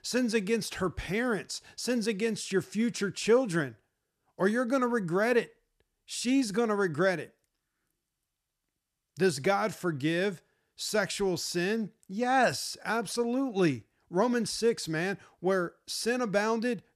sins against her parents, sins against your future children, or you're gonna regret it. She's gonna regret it. Does God forgive sexual sin? Yes, absolutely. Romans 6, man, where sin abounded,